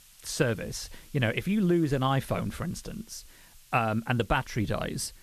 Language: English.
Service, you know, if you lose an iPhone, for instance, um, and the battery dies,